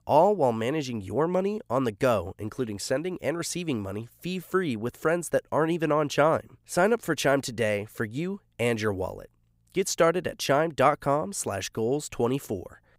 all while managing your money on the go, including sending and receiving money fee free with friends that aren't even on Chime. Sign up for Chime today for you and your wallet get started at chime.com/goals24